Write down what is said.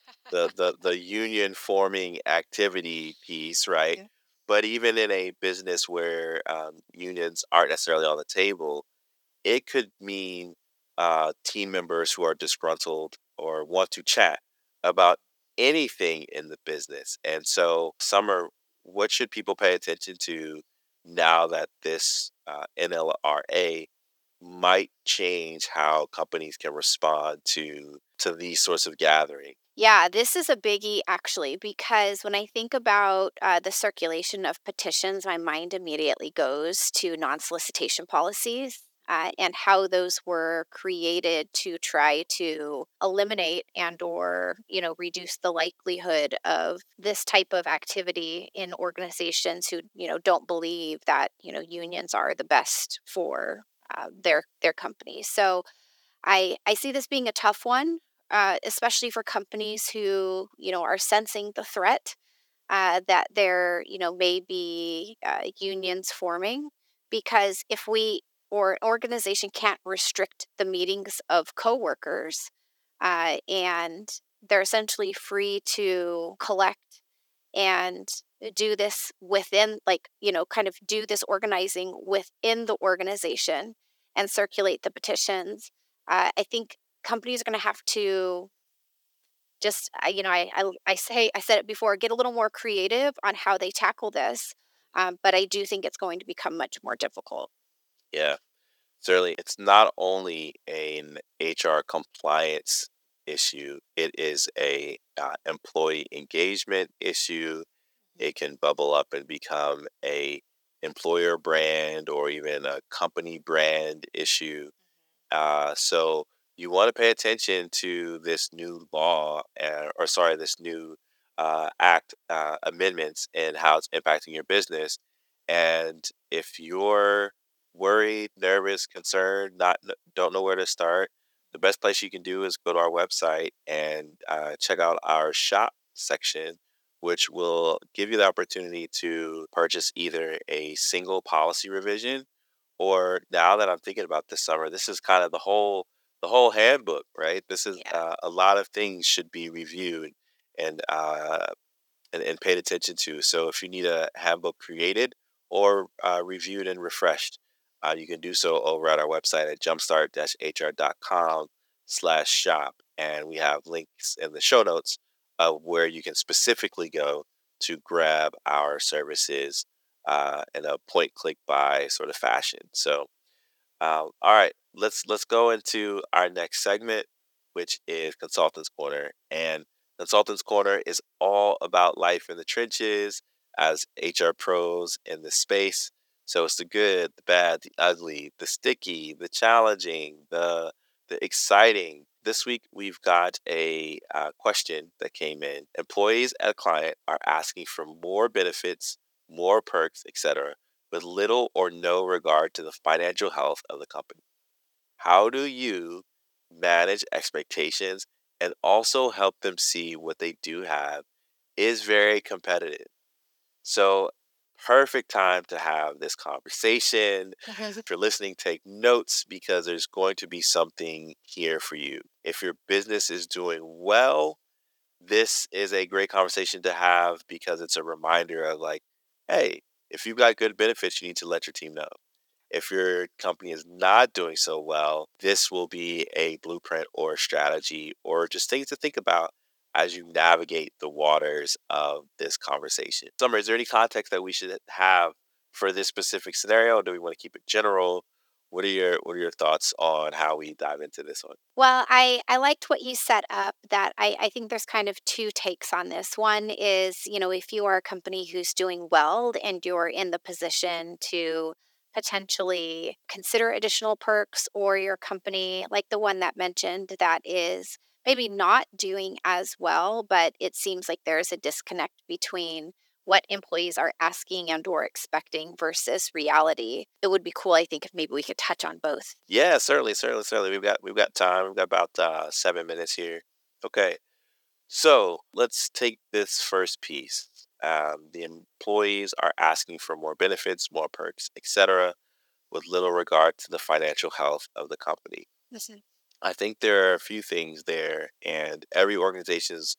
The, the, the union forming activity piece right yeah. but even in a business where um, unions aren't necessarily on the table it could mean uh, team members who are disgruntled or want to chat about anything in the business and so summer what should people pay attention to now that this uh, NLRA might change how companies can respond to to these sorts of gatherings yeah this is a biggie actually because when i think about uh, the circulation of petitions my mind immediately goes to non-solicitation policies uh, and how those were created to try to eliminate and or you know reduce the likelihood of this type of activity in organizations who you know don't believe that you know unions are the best for uh, their their company so I, I see this being a tough one uh, especially for companies who you know are sensing the threat uh, that there you know may be uh, unions forming because if we or an organization can't restrict the meetings of co-workers uh, and they're essentially free to collect and do this within like you know kind of do this organizing within the organization and circulate the petitions uh, i think Companies are going to have to just, uh, you know, I, I, I, say, I said it before, get a little more creative on how they tackle this. Um, but I do think it's going to become much more difficult. Yeah, certainly. It's, it's not only an HR compliance issue; it is a uh, employee engagement issue. Mm-hmm. It can bubble up and become a employer brand or even a company brand issue. Mm-hmm. Uh, so you want to pay attention to this new law uh, or sorry this new uh, act uh, amendments and how it's impacting your business and if you're worried nervous concerned not don't know where to start the best place you can do is go to our website and uh, check out our shop section which will give you the opportunity to purchase either a single policy revision or now that i'm thinking about this summer this is kind of the whole the whole handbook right this is yeah. uh, a lot of things should be reviewed and, uh, and and paid attention to so if you need a handbook created or uh, reviewed and refreshed uh, you can do so over at our website at jumpstart-hr.com slash shop and we have links in the show notes of where you can specifically go to grab our services uh, in a point click buy sort of fashion so um, all right Let's, let's go into our next segment, which is consultants corner. and consultants corner is all about life in the trenches as hr pros in this space. so it's the good, the bad, the ugly, the sticky, the challenging, the, the exciting. this week we've got a uh, question that came in. employees at a client are asking for more benefits, more perks, etc., with little or no regard to the financial health of the company. How do you manage expectations and also help them see what they do have is very competitive. So, perfect time to have this conversation. if you're listening, take notes because there's going to be something here for you. If your business is doing well, this is a great conversation to have because it's a reminder of like, hey, if you've got good benefits, you need to let your team know. If your company is not doing so well, this will be a blueprint or strategy or just things to think about as you navigate the waters of this conversation. Summer, is there any context that we should have for this specific scenario? Do we want to keep it general? What are your what are your thoughts on how we dive into this one? Well, I, I liked what you set up that I, I think there's kind of two takes on this. One is, you know, if you are a company who's doing well and you're in the position to Potentially consider additional perks, or your company, like the one that mentioned that is maybe not doing as well. But it seems like there's a disconnect between what employees are asking and/or expecting versus reality. It would be cool, I think, if maybe we could touch on both. Yeah, certainly, certainly, certainly. We've got we've got time. We've got about uh, seven minutes here. Okay, so let's take this first piece. Um, the employees are asking for more benefits, more perks, etc., with little regard to the financial health of the company. Mm-hmm. I think there are a few things there, and every organization is